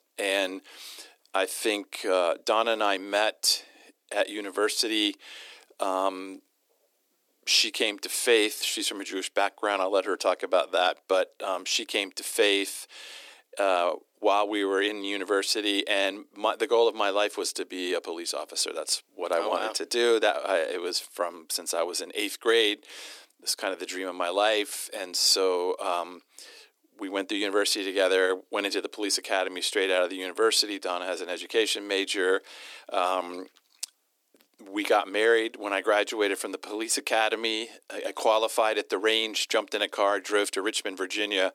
and i think uh, donna and i met at university um, she came to faith she's from a jewish background i'll let her talk about that but um, she came to faith uh, while we were in university, and my, the goal of my life was to be a police officer—that's what I oh, wanted wow. to do. That I, it was from since I was in eighth grade, it's kind of the dream of my life. And so, um, we went through university together. Went into the police academy straight out of the university. Donna has an education major. Um, we got married when i graduated from the police academy i qualified at the range jumped in a car drove to richmond virginia